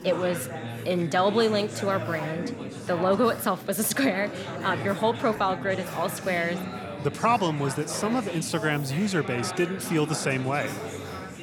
it was indelibly linked to our brand. The logo itself was a square. Um, your whole profile grid is all squares. The problem was that some of Instagram's user base didn't feel the same way.